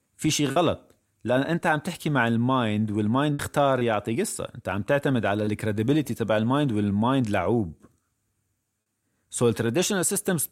في شيء غلط لان انت عم تحكي مع المايند والمايند اختار يعطي قصه انت عم تعتمد على الكريديبيليتي تبع المايند والمايند لعوب سو التراديشنال سيستمز